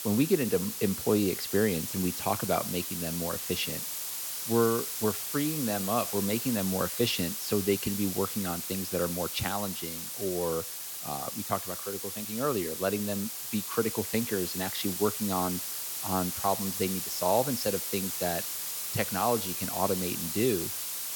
when we get into employee experience and we talk about making them more efficient, we're we're freeing them up. We're making them more efficient so they can be working on things that are more challenging. Or uh, we talked about critical thinking earlier, letting them be critical thinkers and actually working on on problems they need to solve instead of things that technology can automate and do.